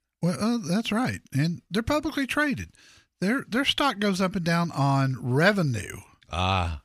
Well, uh, that's right. And they're publicly traded. Their their stock goes up and down on revenue. Uh, ah,